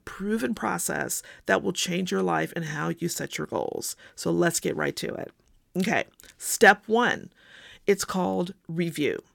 proof. Process that will change your life and how you set your goals. So let's get right to it. Okay, step one, it's called review.